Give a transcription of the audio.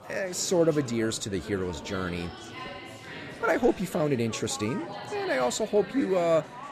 sort of adheres to the hero's journey. But I hope you found it interesting, and I also hope you uh,